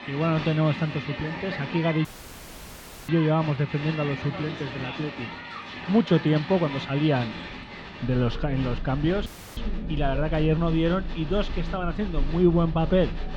que, bueno, no tenemos tantos suplentes. Aquí, Gary y yo llevamos defendiendo a los suplentes del Athletic mucho tiempo cuando salían de los, en los cambios. Y la verdad que ayer no dieron, y dos que estaban haciendo muy buen papel